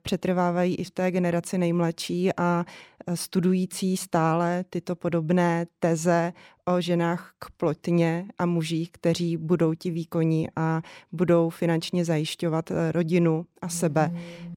přetrvávají i v té generaci nejmladší a studující stále tyto podobné teze O ženách k plotně a mužích, kteří budou ti výkonní a budou finančně zajišťovat rodinu a sebe,